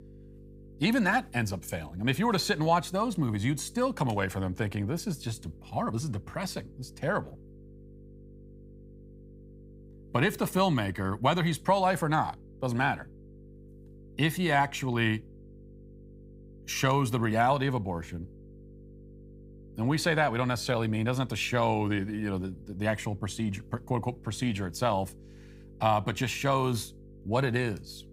Even that ends up failing. I mean, if you were to sit and watch those movies, you'd still come away from them thinking, this is just horrible. This is depressing. This is terrible. But if the filmmaker, whether he's pro life or not, doesn't matter, if he actually shows the reality of abortion, and when we say that we don't necessarily mean it doesn't have to show the you know, the, the actual procedure quote unquote procedure itself, uh, but just shows what it is,